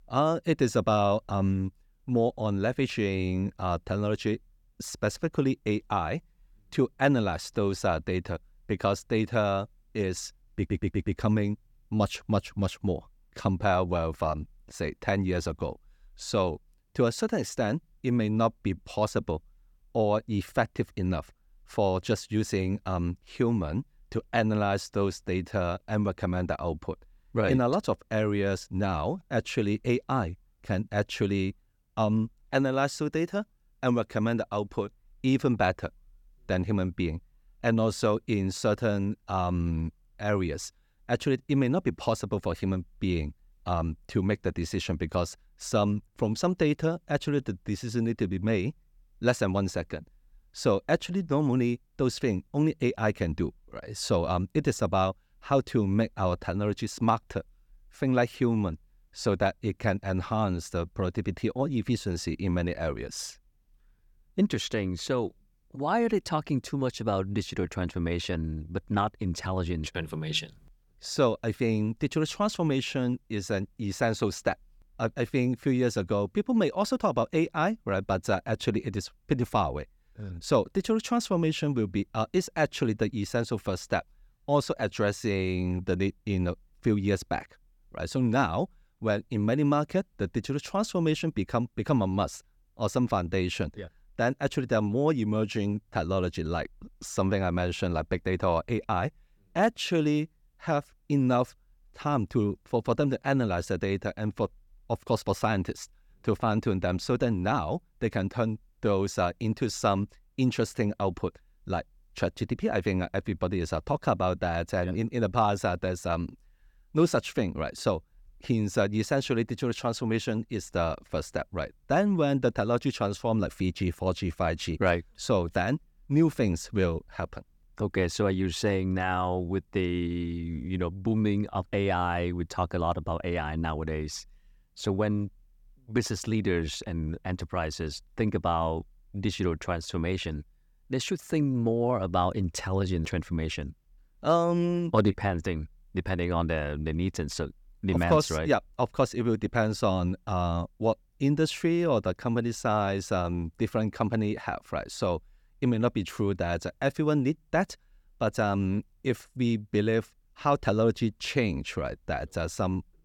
Uh, it is about um, more on leveraging uh, technology, specifically AI, to analyze those uh, data because data is becoming much, much, much more compared with, um, say, 10 years ago. So to a certain extent, it may not be possible or effective enough for just using um, human to analyze those data and recommend the output. Right. In a lot of areas now, actually AI can actually um, analyze the data and recommend the output even better. Than human being, and also in certain um, areas, actually it may not be possible for human being um, to make the decision because some from some data, actually the decision need to be made less than one second. So actually, normally those things only AI can do, right? So um, it is about how to make our technology smarter, think like human, so that it can enhance the productivity or efficiency in many areas. Interesting. So. Why are they talking too much about digital transformation but not intelligent transformation? So I think digital transformation is an essential step. I, I think a few years ago people may also talk about AI, right? But uh, actually, it is pretty far away. Mm. So digital transformation will be, uh, is actually the essential first step, also addressing the need in a few years back, right? So now, when in many markets the digital transformation become become a must or some foundation. Yeah. Then actually, there are more emerging technology like something I mentioned, like big data or AI. Actually, have enough time to for, for them to analyze the data, and for of course for scientists to fine tune them. So then now they can turn those uh, into some interesting output like ChatGTP. I think everybody is uh, talking about that, and yeah. in, in the past uh, there's um no such thing, right? So. Because the uh, essentially digital transformation is the first step, right? Then when the technology transform like 5G, 4G, 5G, right? So then new things will happen. Okay, so are you saying now with the you know booming of AI, we talk a lot about AI nowadays. So when business leaders and enterprises think about digital transformation, they should think more about intelligent transformation. Um, or depending depending on the their needs and so. Demands, of course, right? yeah. Of course, it will depends on uh, what industry or the company size, um, different companies have, right? So it may not be true that uh, everyone needs that. But um, if we believe how technology changed, right? That uh, some